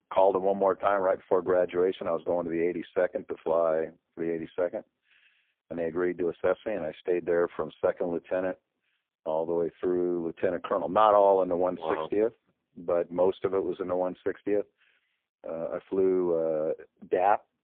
called them one more time right before graduation. I was going to the 82nd to fly for the 82nd, and they agreed to assess me. And I stayed there from Second Lieutenant all the way through Lieutenant Colonel. Not all in the One Sixtieth, wow. but most of it was in the One Sixtieth. Uh, i flew uh, dap